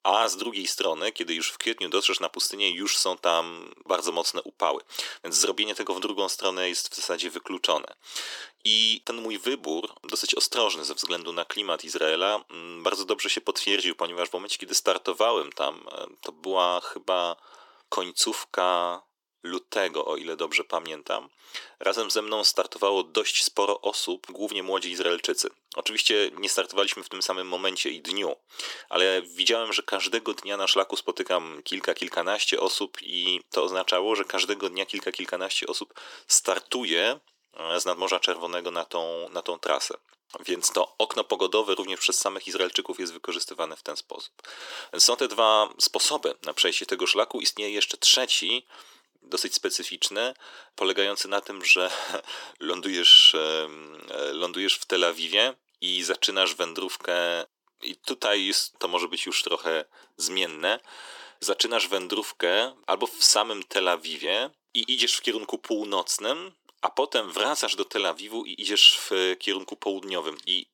a z drugiej strony, kiedy już w kwietniu dotrzesz na pustynię, już są tam bardzo mocne upały. Więc zrobienie tego w drugą stronę jest w zasadzie wykluczone. I ten mój wybór, dosyć ostrożny ze względu na klimat Izraela, bardzo dobrze się potwierdził, ponieważ w momencie, kiedy startowałem tam, to była chyba końcówka lutego, o ile dobrze pamiętam, razem ze mną startowało dość sporo osób, głównie młodzi Izraelczycy. Oczywiście nie startowaliśmy w tym samym momencie i dniu, ale widziałem, że każdego dnia na szlaku spotykam kilka, kilkanaście osób i to oznaczało, że każdego dnia kilka, kilkanaście osób startuje z Nadmorza Czerwonego na tą, na tą trasę. Więc to okno pogodowe również przez samych Izraelczyków jest wykorzystywane w ten sposób. Więc są te dwa sposoby na przejście tego szlaku. Istnieje jeszcze trzeci dosyć specyficzne, polegający na tym, że lądujesz, lądujesz w Tel Awiwie i zaczynasz wędrówkę i tutaj jest, to może być już trochę zmienne. Zaczynasz wędrówkę albo w samym Tel Awiwie i idziesz w kierunku północnym, a potem wracasz do Tel Awiwu i idziesz w kierunku południowym. I